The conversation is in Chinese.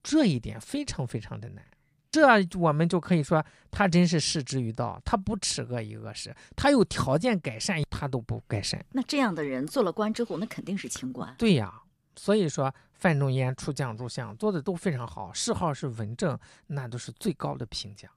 这一点非常非常的难。这我们就可以说，他真是失之于道，他不吃恶意恶事他有条件改善他都不改善。那这样的人做了官之后，那肯定是清官。对呀，所以说。范仲淹出将入相，做的都非常好。谥号是文正，那都是最高的评价